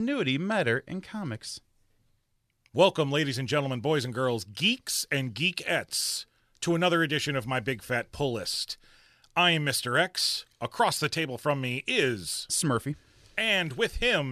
matter in comics? Welcome, ladies and gentlemen, boys and girls, geeks and geekettes, to another edition of my big fat pull list. I'm Mister X. Across the table from me is Smurfy, and with him